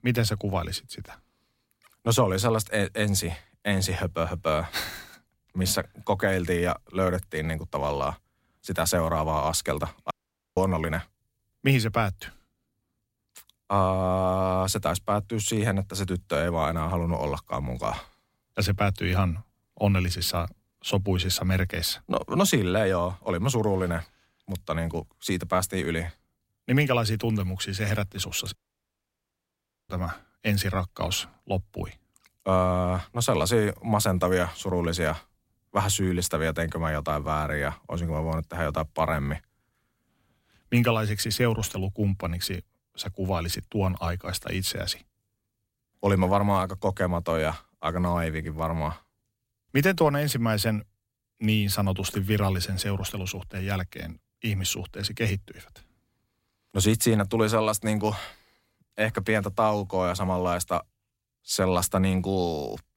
Miten sä kuvailisit sitä? No se oli sellaista e- ensi, Ensi höpö höpö, missä kokeiltiin ja löydettiin niin kuin tavallaan sitä seuraavaa askelta. Aika luonnollinen. Mihin se päättyi? Aa, se taisi päättyä siihen, että se tyttö ei vaan enää halunnut ollakaan mukaan. Ja se päättyi ihan onnellisissa sopuisissa merkeissä? No, no silleen joo. Olin mä surullinen, mutta niin kuin siitä päästiin yli. Niin minkälaisia tuntemuksia se herätti sinussa kun tämä ensirakkaus loppui? No sellaisia masentavia, surullisia, vähän syyllistäviä, teinkö mä jotain vääriä, olisinko mä voinut tehdä jotain paremmin. Minkälaiseksi seurustelukumppaniksi sä kuvailisit tuon aikaista itseäsi? Olin mä varmaan aika kokematon ja aika naivikin varmaan. Miten tuon ensimmäisen niin sanotusti virallisen seurustelusuhteen jälkeen ihmissuhteesi kehittyivät? No sit siinä tuli sellaista niinku, ehkä pientä taukoa ja samanlaista sellaista niin kuin,